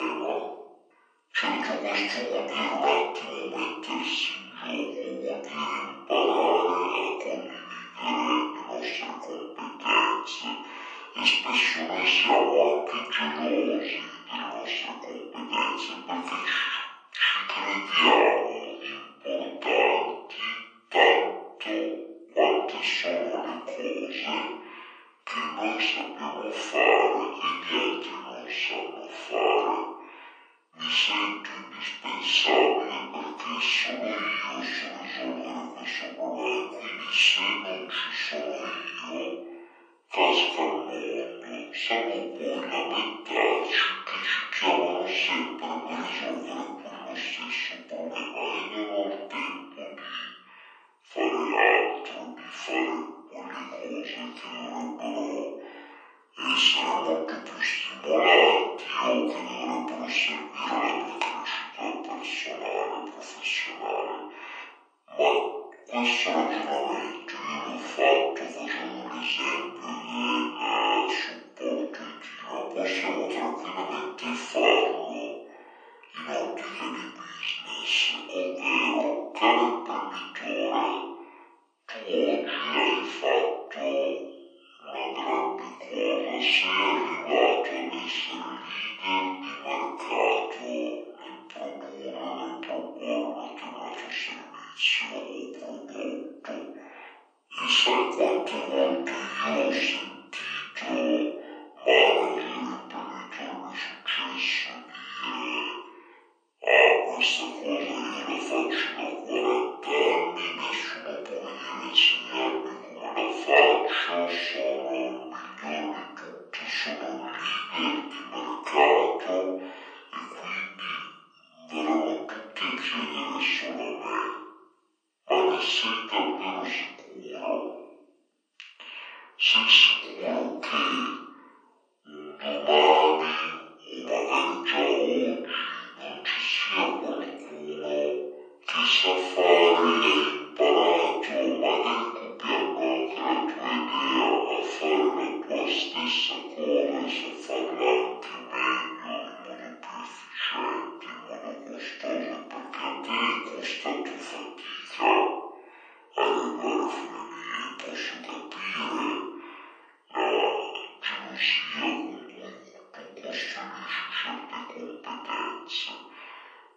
Certo, questo vuol dire un attimo mettersi in gioco, vuol dire imparare a condividere le nostre competenze. E spesso noi siamo anche gelosi delle nostre competenze perché ci, ci crediamo importanti tanto quante sono le cose che noi sappiamo fare e gli altri non sanno fare. Mi sento indispensabile perché solo io so risolvere questo problema e quindi se non ci sono io... Casca al mondo, salvo poi lamentarci che ci chiamano sempre per risolvere quello stesso problema e non ho il tempo di fare altro, di fare quelle cose che dovrebbero essere molto più stimolanti o che dovrebbero servire alla mia crescita personale e professionale. Ma questo ragionamento io l'ho fatto facendo l'esempio del supporto IT, ma possiamo tranquillamente farlo in ottica di business. Ovvero, caro imprenditore, tu oggi hai fatto. Una grande cosa, sei arrivato ad essere leader di mercato nel produrre, nel proporre un determinato servizio o prodotto. E sai quante volte io ho sentito manager e imprenditore di successo dire: Ah, questa cosa io la faccio da 40 anni, nessuno può venire a insegnarmi come la faccio. Sono il migliore di tutti, sono leader di mercato e quindi verranno tutti a chiedere solo a me. Ma ne sei davvero sicuro? Sei sicuro che un domani o magari già oggi non ci sia qualcuno che sa fare e ha imparato, magari copiando anche la tua idea, a fare la tua stessa cosa e sa farla anche meglio, in modo più efficiente, in modo costoso, perché a te è costato fatica arrivare fino a lì e posso capire la gelosia con cui tu custodisci certe competenze,